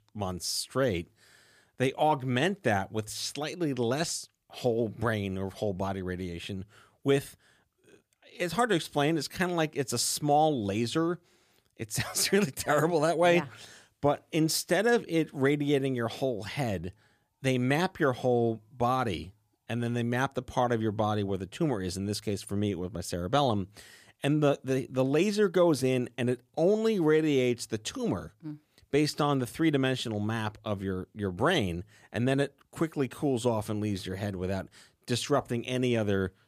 months straight they augment that with slightly less whole brain or whole body radiation with it's hard to explain it's kind of like it's a small laser it sounds really terrible that way yeah. but instead of it radiating your whole head they map your whole body and then they map the part of your body where the tumor is. In this case, for me, it was my cerebellum. And the the, the laser goes in, and it only radiates the tumor mm. based on the three dimensional map of your, your brain. And then it quickly cools off and leaves your head without disrupting any other.